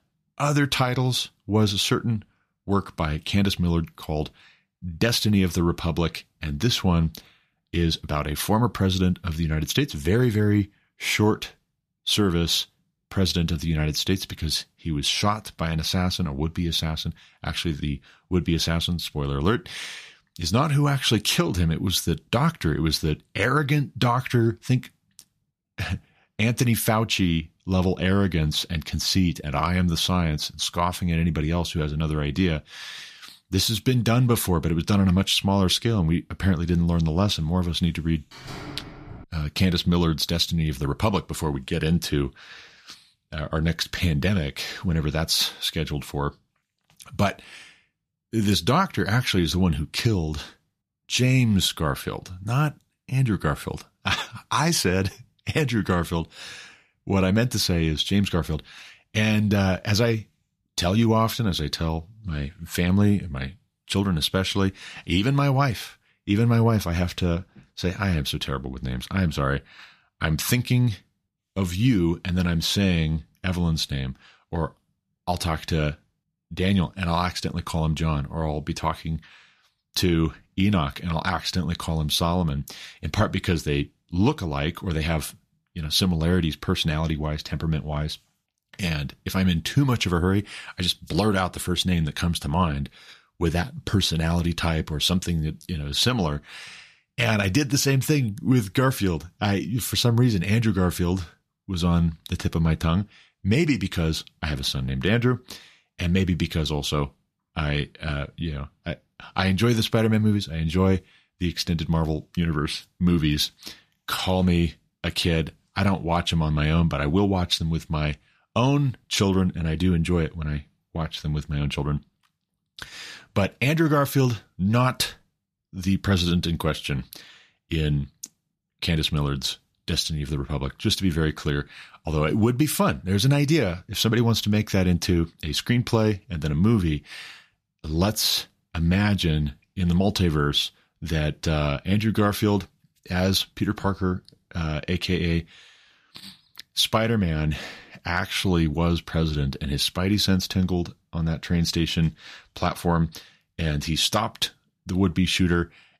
other titles was a certain work by Candace Millard called Destiny of the Republic. And this one, is about a former president of the United States, very, very short service president of the United States because he was shot by an assassin, a would-be assassin. Actually, the would-be assassin—spoiler alert—is not who actually killed him. It was the doctor. It was that arrogant doctor. Think Anthony Fauci level arrogance and conceit, and I am the science, and scoffing at anybody else who has another idea. This has been done before, but it was done on a much smaller scale, and we apparently didn't learn the lesson. More of us need to read uh, Candace Millard's Destiny of the Republic before we get into uh, our next pandemic, whenever that's scheduled for. But this doctor actually is the one who killed James Garfield, not Andrew Garfield. I said Andrew Garfield. What I meant to say is James Garfield. And uh, as I tell you often, as I tell my family, my children, especially, even my wife, even my wife. I have to say, I am so terrible with names. I am sorry. I'm thinking of you, and then I'm saying Evelyn's name, or I'll talk to Daniel, and I'll accidentally call him John, or I'll be talking to Enoch, and I'll accidentally call him Solomon. In part because they look alike, or they have you know similarities, personality wise, temperament wise. And if I'm in too much of a hurry, I just blurt out the first name that comes to mind with that personality type or something that, you know, is similar. And I did the same thing with Garfield. I for some reason Andrew Garfield was on the tip of my tongue. Maybe because I have a son named Andrew, and maybe because also I uh you know, I I enjoy the Spider-Man movies, I enjoy the extended Marvel Universe movies. Call me a kid. I don't watch them on my own, but I will watch them with my own children, and I do enjoy it when I watch them with my own children. But Andrew Garfield, not the president in question in Candace Millard's Destiny of the Republic, just to be very clear. Although it would be fun, there's an idea. If somebody wants to make that into a screenplay and then a movie, let's imagine in the multiverse that uh, Andrew Garfield, as Peter Parker, uh, aka Spider Man, Actually, was president, and his spidey sense tingled on that train station platform, and he stopped the would-be shooter.